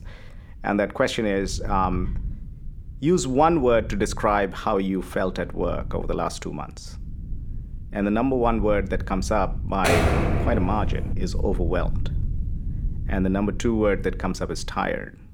And that question is um, use one word to describe how you felt at work over the last two months. And the number one word that comes up by Quite a margin is overwhelmed, and the number two word that comes up is tired.